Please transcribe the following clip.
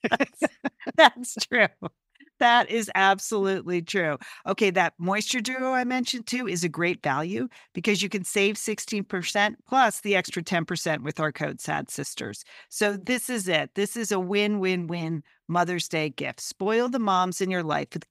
That's, that's true. That is absolutely true. Okay, that moisture duo I mentioned too is a great value because you can save 16% plus the extra 10% with our code SAT SISTERS. So this is it. This is a win-win-win Mother's Day gift. Spoil the moms in your life with